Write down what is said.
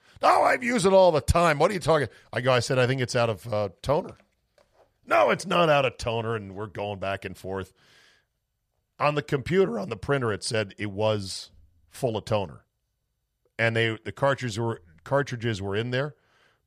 Oh, I've used it all the time. What are you talking? I go, I said, I think it's out of uh, toner. No, it's not out of toner. And we're going back and forth. On the computer, on the printer, it said it was full of toner, and they the cartridges were cartridges were in there,